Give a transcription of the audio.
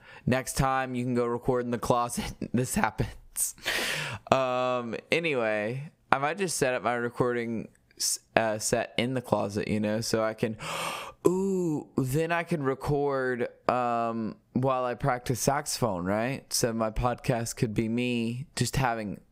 Next time you can go record in the closet, this happens. Um, anyway, I might just set up my recording uh, set in the closet, you know, so I can ooh, then I can record um while I practice saxophone, right? So my podcast could be me just having